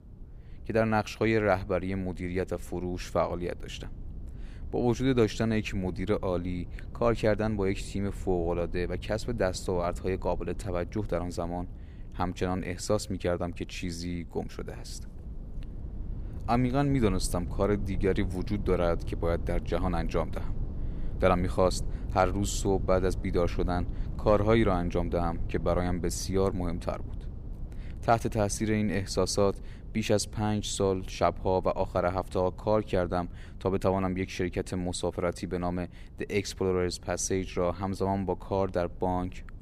که در نقشهای رهبری مدیریت و فروش فعالیت داشتم با وجود داشتن یک مدیر عالی کار کردن با یک تیم فوقالعاده و کسب دستاوردهای قابل توجه در آن زمان همچنان احساس میکردم که چیزی گم شده است می دانستم کار دیگری وجود دارد که باید در جهان انجام دهم دلم میخواست هر روز صبح بعد از بیدار شدن کارهایی را انجام دهم که برایم بسیار مهمتر بود تحت تاثیر این احساسات بیش از پنج سال شبها و آخر هفته ها کار کردم تا بتوانم یک شرکت مسافرتی به نام The Explorers Passage را همزمان با کار در بانک